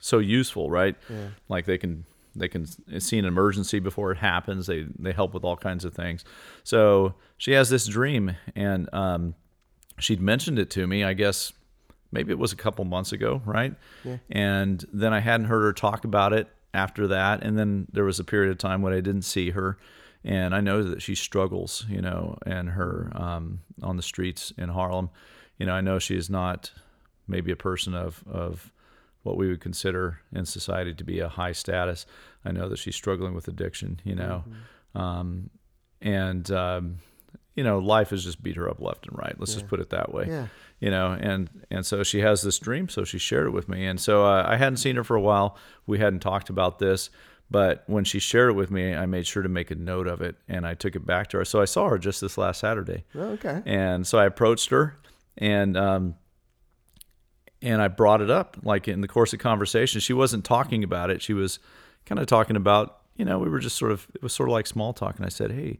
so useful, right? Yeah. Like they can they can see an emergency before it happens. They they help with all kinds of things. So she has this dream, and um, she'd mentioned it to me. I guess maybe it was a couple months ago, right? Yeah. And then I hadn't heard her talk about it after that. And then there was a period of time when I didn't see her. And I know that she struggles, you know, and her um, on the streets in Harlem you know, i know she is not maybe a person of, of what we would consider in society to be a high status. i know that she's struggling with addiction, you know, mm-hmm. um, and, um, you know, life has just beat her up left and right. let's yeah. just put it that way. Yeah. you know, and, and so she has this dream, so she shared it with me, and so uh, i hadn't seen her for a while. we hadn't talked about this, but when she shared it with me, i made sure to make a note of it, and i took it back to her. so i saw her just this last saturday. Well, okay. and so i approached her and um and i brought it up like in the course of conversation she wasn't talking about it she was kind of talking about you know we were just sort of it was sort of like small talk and i said hey